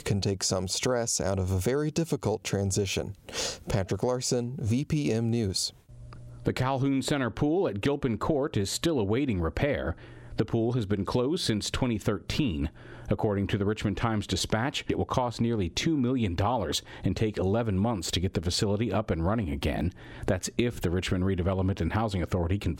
can take some stress out of a very difficult transition. Patrick Larson, VPM News. The Calhoun Center pool at Gilpin Court is still awaiting repair. The pool has been closed since 2013, according to the Richmond Times Dispatch. It will cost nearly two million dollars and take 11 months to get the facility up and running again. That's if the Richmond Redevelopment and Housing Authority can